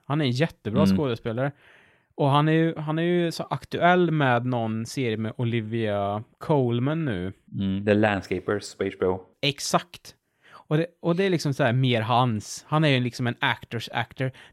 Han är en jättebra mm. skådespelare. Och han är, han är ju så aktuell med någon serie med Olivia Colman nu. Mm. The Landscaper, Spage Exakt. Och det, och det är liksom så här, mer hans. Han är ju liksom en Actors Actor.